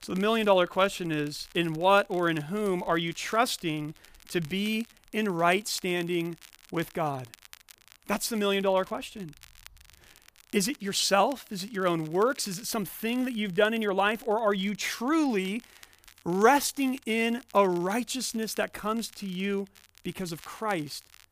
So, the million dollar question is In what or in whom are you trusting to be in right standing with God? That's the million dollar question. Is it yourself? Is it your own works? Is it something that you've done in your life? Or are you truly resting in a righteousness that comes to you because of Christ